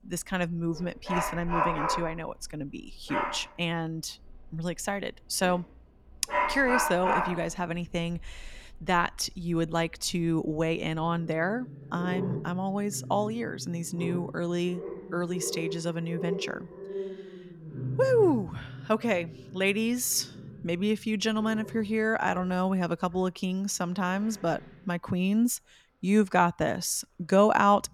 this kind of movement piece that i'm moving into i know it's going to be huge and i'm really excited so curious though if you guys have anything that you would like to weigh in on there i'm i'm always all ears in these new early early stages of a new venture woo okay ladies Maybe a few gentlemen, if you're here, I don't know. We have a couple of kings sometimes, but my queens, you've got this. Go out